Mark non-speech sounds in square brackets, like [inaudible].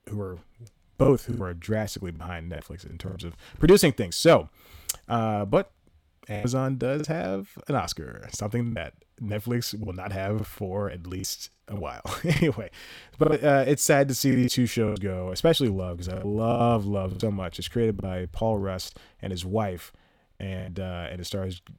who are both who are drastically behind Netflix in terms of producing things. So, uh, but Amazon does have an Oscar, something that Netflix will not have for at least a while. [laughs] anyway, but uh, it's sad to see these two shows go, especially Love, because I love Love so much. It's created by Paul Rust and his wife, and uh, and it stars